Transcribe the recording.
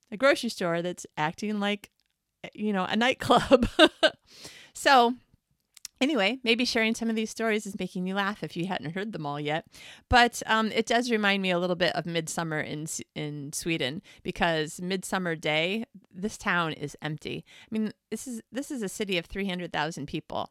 a grocery store that's acting like, you know, a nightclub. so. Anyway, maybe sharing some of these stories is making you laugh if you hadn't heard them all yet, but um, it does remind me a little bit of midsummer in, in Sweden because midsummer day, this town is empty. I mean, this is this is a city of three hundred thousand people,